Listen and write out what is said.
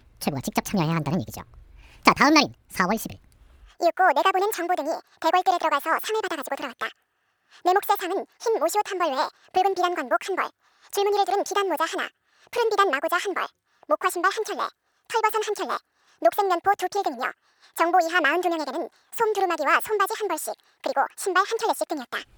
최부가 직접 참여해야 한다는 얘기죠. 자 다음 날인 4월 10일. 이윽고 내가 보낸 정보 등이 대궐들에 들어가서 상을 받아가지고 돌아왔다. 내 목세상은 흰 모시옷 한벌 외에 붉은 비단 관복 한 벌, 줄무늬를 두른 비단 모자 하나, 푸른 비단 마고자 한 벌, 목화 신발 한 켤레, 털버선 한 켤레, 녹색 면포 두필 등이며, 정보 이하 42명에게는 솜 두루마기와 솜바지 한 벌씩, 그리고 신발 한 켤레씩 등이었다.